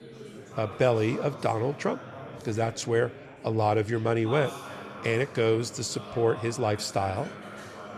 uh, belly of donald trump because that's where a lot of your money went and it goes to support his lifestyle